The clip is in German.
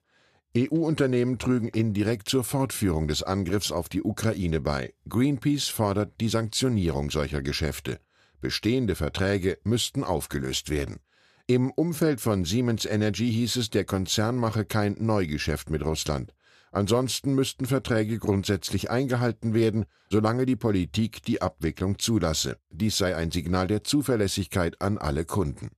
EU-Unternehmen trügen indirekt zur Fortführung des Angriffs auf die Ukraine bei. Greenpeace fordert die Sanktionierung solcher Geschäfte. Bestehende Verträge müssten aufgelöst werden. Im Umfeld von Siemens Energy hieß es, der Konzern mache kein Neugeschäft mit Russland. Ansonsten müssten Verträge grundsätzlich eingehalten werden, solange die Politik die Abwicklung zulasse. Dies sei ein Signal der Zuverlässigkeit an alle Kunden.